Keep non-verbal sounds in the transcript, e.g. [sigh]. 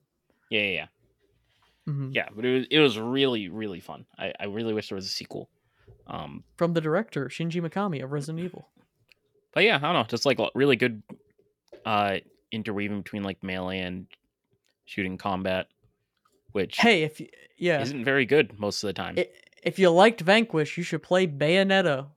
Yeah, yeah, yeah, mm-hmm. yeah. But it was it was really really fun. I I really wish there was a sequel. Um, from the director Shinji Mikami of Resident [laughs] Evil. But yeah, I don't know. Just like really good, uh, interweaving between like melee and shooting combat, which hey, if you, yeah, isn't very good most of the time. It, if you liked Vanquish, you should play Bayonetta